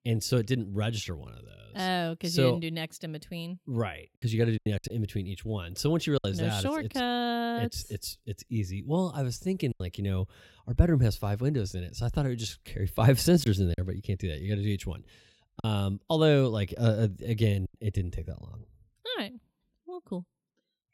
and so it didn't register one of those. Oh, because so, you didn't do next in between. Right, because you got to do next in between each one. So once you realize no that, it's it's, it's, it's it's easy. Well, I was thinking like you know, our bedroom has five windows in it, so I thought I would just carry five sensors in there, but you can't do that. You got to do each one um although like uh, uh, again it didn't take that long all right well cool